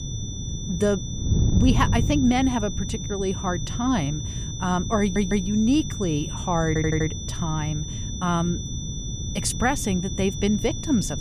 the we ha- I think men have a particularly hard time, um, or a uniquely hard time. Um, Expressing that they've been victims of